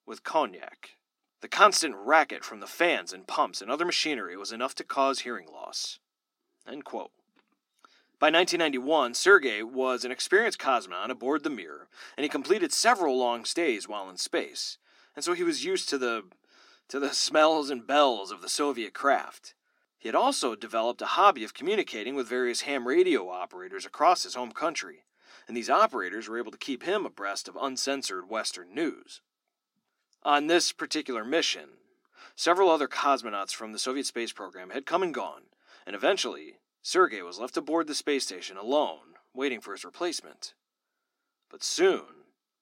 with cognac the constant racket from the fans and pumps and other machinery was enough to cause hearing loss. End quote. by nineteen ninety one sergei was an experienced cosmonaut aboard the mirror and he completed several long stays while in space and so he was used to the to the smells and bells of the soviet craft he had also developed a hobby of communicating with various ham radio operators across his home country and these operators were able to keep him abreast of uncensored western news. on this particular mission several other cosmonauts from the soviet space program had come and gone and eventually sergei was left aboard the space station alone waiting for his replacement but soon